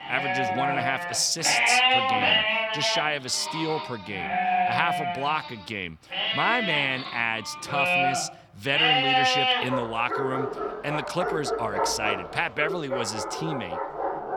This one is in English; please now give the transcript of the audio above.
Averages one and a half assists per game. Just shy of a steal per game. A half a block a game. My man adds toughness, veteran leadership in the locker room, and the Clippers are excited. Pat Beverly was his teammate